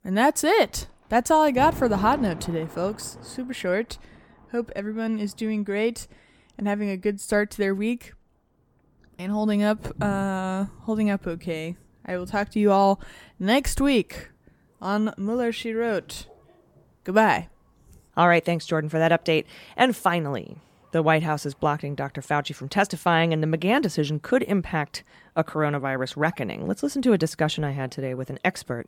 and that's it. That's all I got for the hot note today, folks. Super short. Hope everyone is doing great and having a good start to their week and holding up uh holding up okay. I will talk to you all next week on mueller she wrote goodbye. all right thanks jordan for that update and finally the white house is blocking dr fauci from testifying and the mcgahn decision could impact a coronavirus reckoning let's listen to a discussion i had today with an